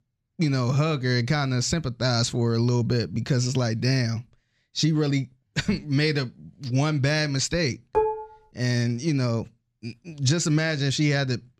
you know, hug her and kind of sympathize for her a little bit because it's like, damn, she really made a one bad mistake, and you know, just imagine if she had to